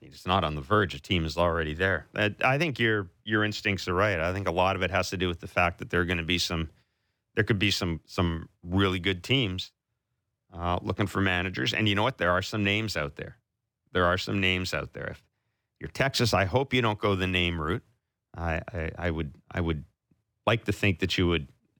it's not on the verge. A team is already there. I, I think your your instincts are right. I think a lot of it has to do with the fact that there are going to be some, there could be some some really good teams uh, looking for managers. And you know what? There are some names out there. There are some names out there. If you're Texas, I hope you don't go the name route. I, I, I would I would like to think that you would